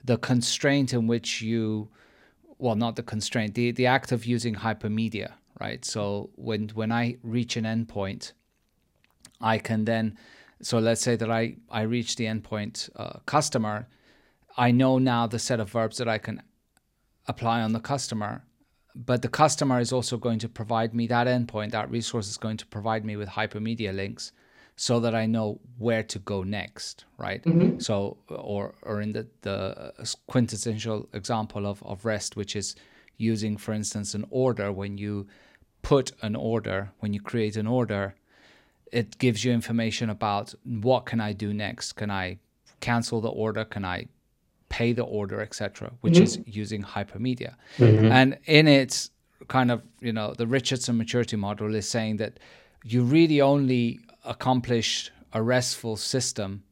the constraint in which you well not the constraint the, the act of using hypermedia right so when when I reach an endpoint, I can then so let's say that i, I reach the endpoint uh, customer, I know now the set of verbs that I can apply on the customer, but the customer is also going to provide me that endpoint that resource is going to provide me with hypermedia links so that I know where to go next, right mm-hmm. so or or in the the quintessential example of of rest, which is using for instance an order when you put an order, when you create an order, it gives you information about what can I do next? Can I cancel the order? Can I pay the order, etc., which mm-hmm. is using hypermedia. Mm-hmm. And in its kind of, you know, the Richardson maturity model is saying that you really only accomplish a restful system